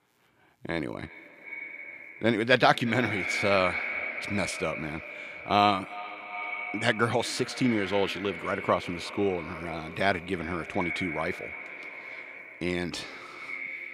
Anyway, anyway, that documentary it's uh, it's messed up, man. Uh, that girl, sixteen years old, she lived right across from the school, and her uh, dad had given her a twenty-two rifle, and